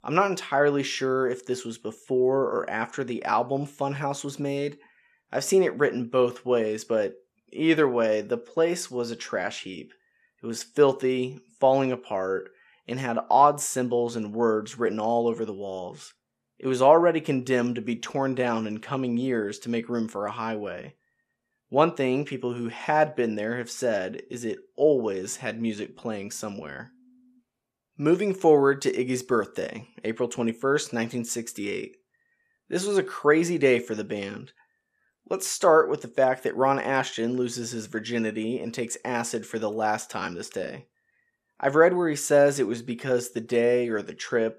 I'm not entirely sure if this was before or after the album Funhouse was made. I've seen it written both ways, but either way, the place was a trash heap. It was filthy, falling apart. And had odd symbols and words written all over the walls. It was already condemned to be torn down in coming years to make room for a highway. One thing people who had been there have said is it always had music playing somewhere. Moving forward to Iggy's birthday, April 21st, 1968. This was a crazy day for the band. Let's start with the fact that Ron Ashton loses his virginity and takes acid for the last time this day. I've read where he says it was because the day or the trip